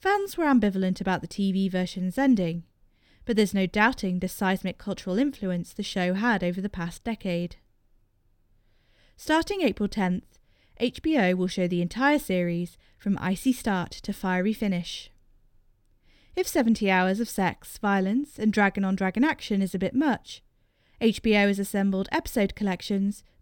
fans were ambivalent about the tv version's ending but there's no doubting the seismic cultural influence the show had over the past decade Starting April 10th, HBO will show the entire series from icy start to fiery finish. If 70 hours of sex, violence, and dragon-on-dragon action is a bit much, HBO has assembled episode collections